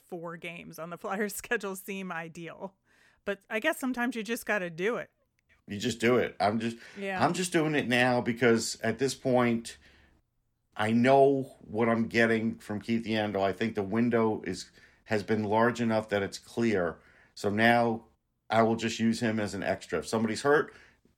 four games on the Flyers schedule seem ideal. But I guess sometimes you just gotta do it. You just do it. I'm just yeah I'm just doing it now because at this point I know what I'm getting from Keith Yandle. I think the window is has been large enough that it's clear. So now I will just use him as an extra. If somebody's hurt,